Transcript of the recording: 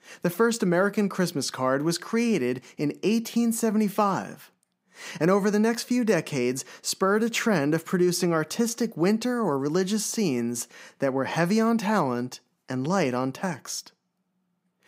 The first American Christmas card was created in 1875 and, over the next few decades, spurred a trend of producing artistic winter or religious scenes that were heavy on talent and light on text.